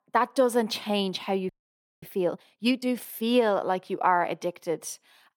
that doesn't change how you feel. You do feel like you are addicted.